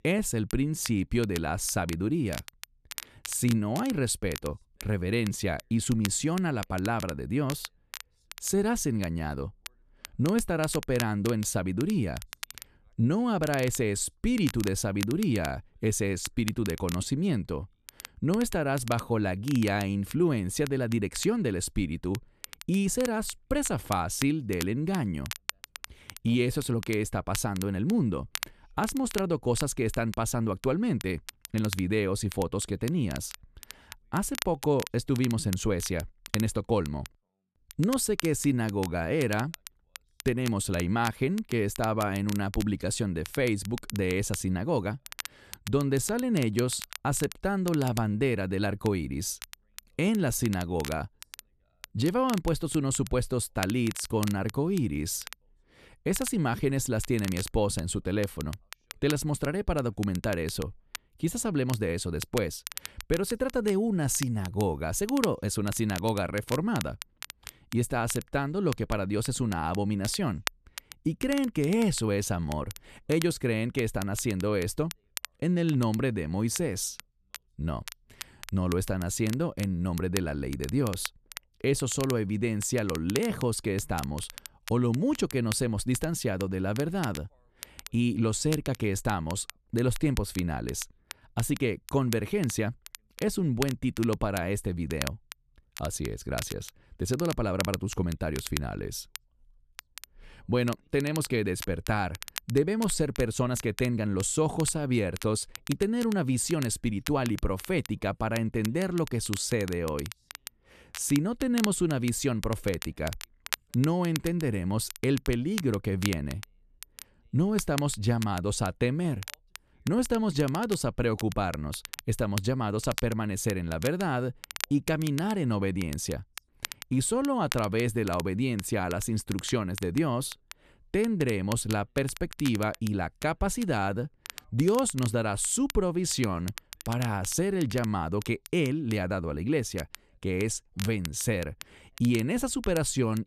es el principio de la sabiduría. Si no hay respeto, reverencia y sumisión a la palabra de Dios, serás engañado. No estarás operando en sabiduría. No habrá ese espíritu de sabiduría, ese espíritu de conocimiento no estarás bajo la guía e influencia de la dirección del espíritu y serás presa fácil del engaño. Y eso es lo que está pasando en el mundo. Has mostrado cosas que están pasando actualmente en los videos y fotos que tenías. Hace poco estuvimos en Suecia, en Estocolmo. No sé qué sinagoga era. Tenemos la imagen que estaba en una publicación de Facebook de esa sinagoga. Donde salen ellos aceptando la bandera del arco iris en la sinagoga. Llevaban puestos unos supuestos talits con arco iris. Esas imágenes las tiene mi esposa en su teléfono. Te las mostraré para documentar eso. Quizás hablemos de eso después. Pero se trata de una sinagoga. Seguro es una sinagoga reformada y está aceptando lo que para Dios es una abominación y creen que eso es amor. Ellos creen que están haciendo esto en el nombre de Moisés. No, no lo están haciendo en nombre de la ley de Dios. Eso solo evidencia lo lejos que estamos o lo mucho que nos hemos distanciado de la verdad y lo cerca que estamos de los tiempos finales. Así que, Convergencia es un buen título para este video. Así es, gracias. Te cedo la palabra para tus comentarios finales. Bueno, tenemos que despertar. Debemos ser personas que tengan los ojos abiertos y tener una visión espiritual y profética para entender lo que sucede hoy. Si no tenemos una visión profética, no entenderemos el peligro que viene. No estamos llamados a temer, no estamos llamados a preocuparnos, estamos llamados a permanecer en la verdad y caminar en obediencia. Y solo a través de la obediencia a las instrucciones de Dios, tendremos la perspectiva y la capacidad, Dios nos dará su provisión para hacer el llamado que Él le ha dado a la iglesia, que es vencer. Y en esa superación